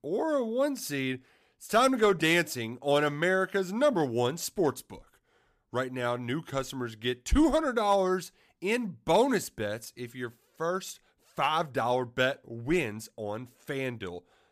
or a one seed, it's time to go dancing on America's number one sports book. Right now, new customers get $200. In bonus bets if your first five dollar bet wins on FanDuel.